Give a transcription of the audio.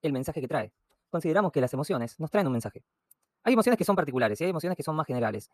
el mensaje que trae consideramos que las emociones nos traen un mensaje hay emociones que son particulares y hay emociones que son más generales